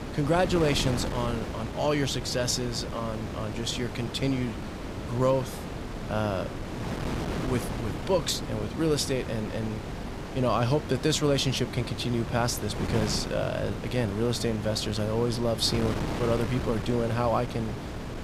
Congratulations on, on all your successes, on on just your continued growth uh, with with books and with real estate, and and you know I hope that this relationship can continue past this because uh, again, real estate investors, I always love seeing what what other people are doing, how I can